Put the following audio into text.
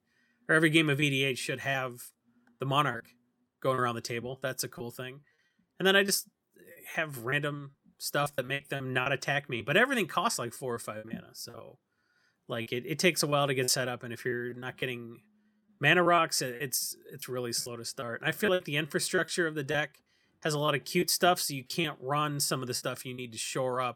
or every game of EDH should have the Monarch going around the table. That's a cool thing. And then I just have random. Stuff that make them not attack me, but everything costs like four or five mana. So, like it, it takes a while to get set up. And if you're not getting mana rocks, it, it's it's really slow to start. And I feel like the infrastructure of the deck has a lot of cute stuff, so you can't run some of the stuff you need to shore